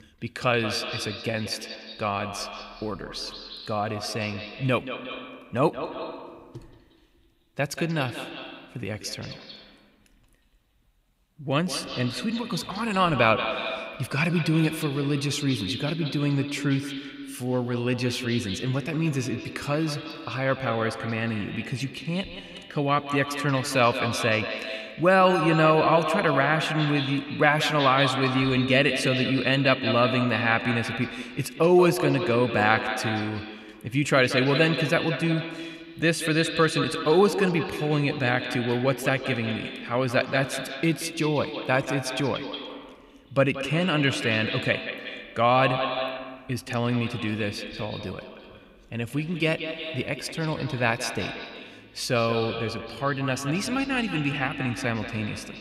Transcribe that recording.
because it's against God's orders. God is saying, 'No, no.'" Nope." That's good enough for the external. Once, and Swedenborg goes on and on about you've got to be doing it for religious reasons. You've got to be doing the truth for religious reasons. And what that means is it because a higher power is commanding you, because you can't co-opt the external self and say, Well, you know, I'll try to ration with you, rationalize with you and get it so that you end up loving the happiness of people. It's always gonna go back to if you try to say, well then, because that will do. This for this person, it's always going to be pulling it back to, well, what's that giving me? How is that? That's its joy. That's its joy. But it can understand, okay, God is telling me to do this, so I'll do it. And if we can get the external into that state, so there's a part in us, and these might not even be happening simultaneously.